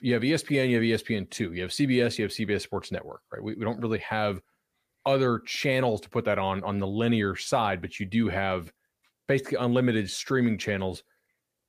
you have ESPN, you have ESPN two, you have CBS, you have CBS Sports Network, right? We, we don't really have other channels to put that on on the linear side, but you do have basically unlimited streaming channels